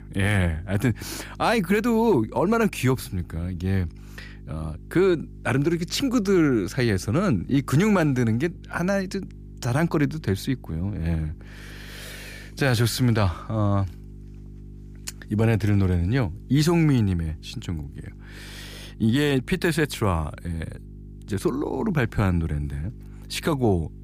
하여튼 아이 그래도 얼마나 귀엽습니까 이게 어, 그 나름대로 이렇게 친구들 사이에서는 이 근육 만드는 게 하나의 좀 자랑거리도 될수 있고요 예. 자 좋습니다. 아, 이번에 들은 노래는요 이송미 님의 신청곡이에요 이게 피터 세츠와 이제 솔로로 발표한 노래인데 시카고